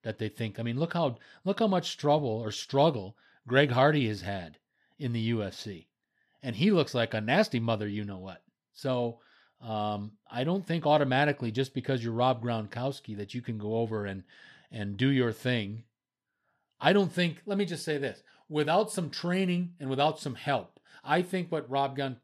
That they think. I mean, look how look how much trouble or struggle Greg Hardy has had in the UFC, and he looks like a nasty mother. You know what? So, um, I don't think automatically just because you're Rob Gronkowski that you can go over and and do your thing. I don't think. Let me just say this: without some training and without some help, I think what Rob